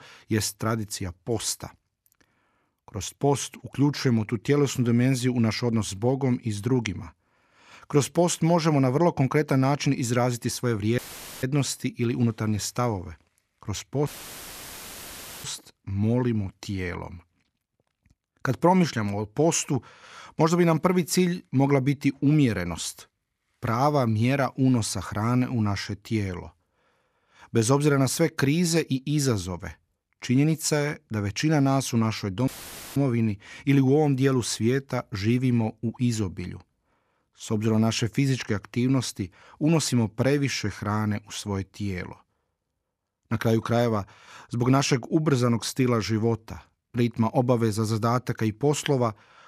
jest tradicija posta. Kroz post uključujemo tu tjelesnu dimenziju u naš odnos s Bogom i s drugima. Kroz post možemo na vrlo konkretan način izraziti svoje vrijednosti ili unutarnje stavove. Kroz post molimo tijelom. Kad promišljamo o postu Možda bi nam prvi cilj mogla biti umjerenost, prava mjera unosa hrane u naše tijelo. Bez obzira na sve krize i izazove, činjenica je da većina nas u našoj domovini ili u ovom dijelu svijeta živimo u izobilju. S obzirom na naše fizičke aktivnosti, unosimo previše hrane u svoje tijelo. Na kraju krajeva, zbog našeg ubrzanog stila života, ritma obaveza, zadataka i poslova,